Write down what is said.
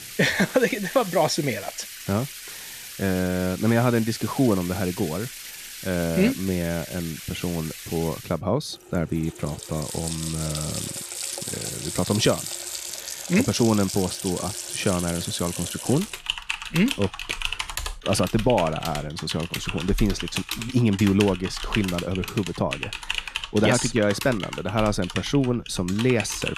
det, det var bra summerat. Ja. Eh, jag hade en diskussion om det här igår eh, mm. med en person på Clubhouse, där vi pratade om, eh, om kön. Mm. och personen påstår att kön är en social konstruktion. Mm. Och, alltså att det bara är en social konstruktion. Det finns liksom ingen biologisk skillnad överhuvudtaget. Och Det här yes. tycker jag är spännande. Det här är alltså en person som läser